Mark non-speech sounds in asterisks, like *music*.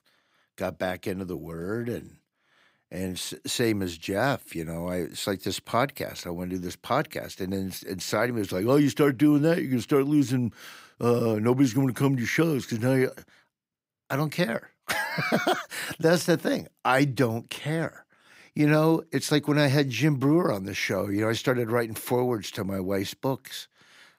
got back into the word and and s- same as jeff you know I, it's like this podcast i want to do this podcast and then in, inside of me it's like oh you start doing that you're going to start losing uh, nobody's going to come to your shows because now you i don't care *laughs* That's the thing. I don't care. You know, it's like when I had Jim Brewer on the show, you know, I started writing forwards to my wife's books,